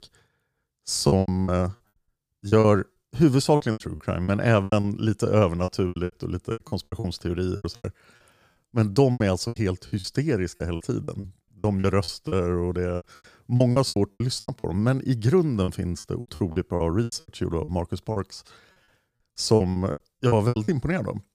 som gör Huvudsakligen true crime, men även lite övernaturligt och lite konspirationsteorier och sådär. Men de är alltså helt hysteriska hela tiden. De gör röster och det... är Många svårt att lyssna på dem, men i grunden finns det otroligt bra research gjord av Marcus Parks, som jag var väldigt imponerad av.